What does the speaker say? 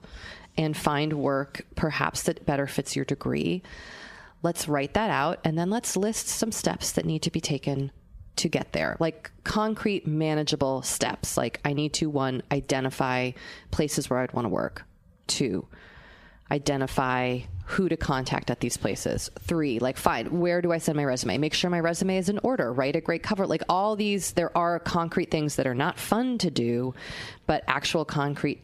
and find work perhaps that better fits your degree, let's write that out and then let's list some steps that need to be taken to get there. Like, concrete, manageable steps. Like, I need to one, identify places where I'd want to work, two, identify who to contact at these places. 3. Like fine. Where do I send my resume? Make sure my resume is in order, write a great cover. Like all these there are concrete things that are not fun to do, but actual concrete